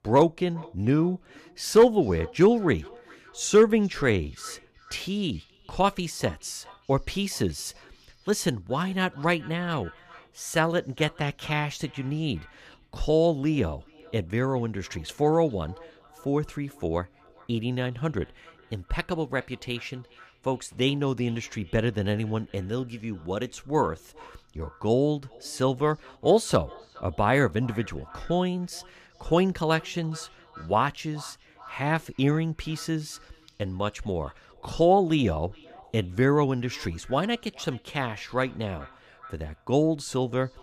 broken, new silverware, jewelry, serving trays, tea, coffee sets, or pieces. Listen, why not right now? Sell it and get that cash that you need. Call Leo at Vero Industries 401 434 8900 impeccable reputation folks they know the industry better than anyone and they'll give you what it's worth your gold silver also a buyer of individual coins coin collections watches half earring pieces and much more call leo at vero industries why not get some cash right now for that gold silver